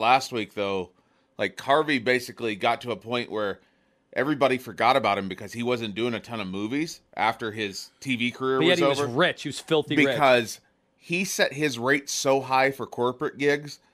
last week though like Carvey basically got to a point where Everybody forgot about him because he wasn't doing a ton of movies after his TV career but was, he was over. Rich, he was filthy. Because rich. he set his rates so high for corporate gigs